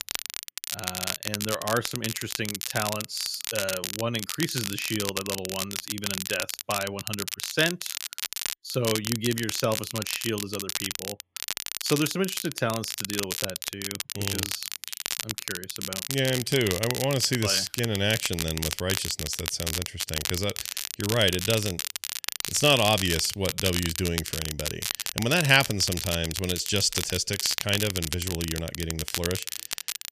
Uh, and there are some interesting talents. Uh, one increases the shield at level one that's even in death by 100 percent. So you give yourself as much shield as other people so there's some interesting talents to deal with that too which mm. is i'm curious about yeah i'm too i want to see the Bye. skin in action then with righteousness that sounds interesting because you're right it doesn't it's not obvious what w is doing for anybody and when that happens sometimes when it's just statistics kind of and visually you're not getting the flourish